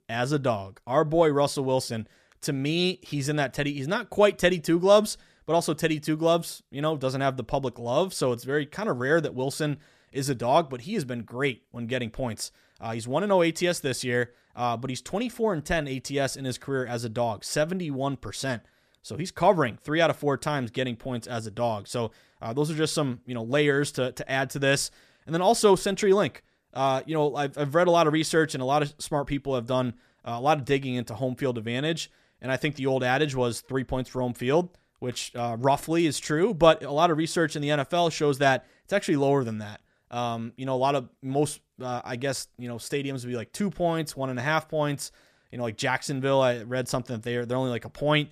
as a dog. Our boy Russell Wilson. To me, he's in that Teddy. He's not quite Teddy Two Gloves. But also Teddy Two Gloves, you know, doesn't have the public love, so it's very kind of rare that Wilson is a dog. But he has been great when getting points. Uh, he's one zero ATS this year, uh, but he's twenty four and ten ATS in his career as a dog, seventy one percent. So he's covering three out of four times getting points as a dog. So uh, those are just some you know layers to, to add to this, and then also CenturyLink. Uh, you know, I've, I've read a lot of research and a lot of smart people have done a lot of digging into home field advantage, and I think the old adage was three points for home field. Which uh, roughly is true, but a lot of research in the NFL shows that it's actually lower than that. Um, you know, a lot of most, uh, I guess, you know, stadiums would be like two points, one and a half points. You know, like Jacksonville, I read something there, they're only like a point.